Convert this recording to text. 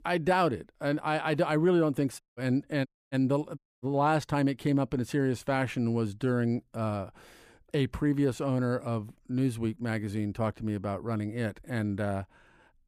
I doubt it, and I, I, I really don't think so. And and, and the last time it came up in a serious fashion was during uh, a previous owner of Newsweek magazine talked to me about running it, and uh,